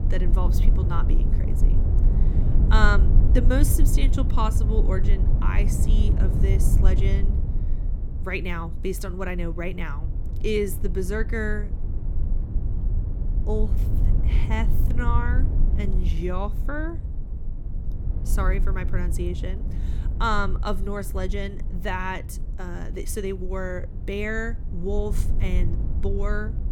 that involves people not being crazy. Um, the most substantial possible origin I see of this legend, right now, based on what I know right now, is the berserker, Ulf Hethnar and Joffre. Sorry for my pronunciation um, of Norse legend that. Uh, they, so they wore bear, wolf, and boar